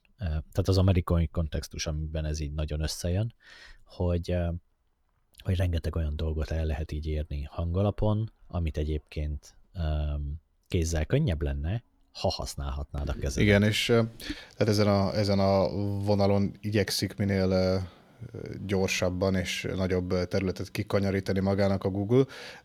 tehát az amerikai kontextus, amiben ez így nagyon összejön, hogy, hogy rengeteg olyan dolgot el lehet így érni hangalapon, amit egyébként kézzel könnyebb lenne, ha használhatnád a kezedet. Igen, és ezen a, ezen a vonalon igyekszik minél uh, gyorsabban és nagyobb területet kikanyarítani magának a Google,